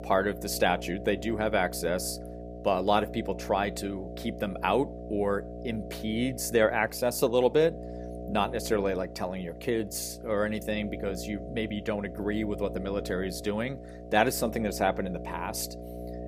part of the statute they do have access, but a lot of people try to keep them out or impedes their access a little bit. Not necessarily like telling your kids or anything because you maybe don't agree with what the military is doing. That is something that's happened in the past,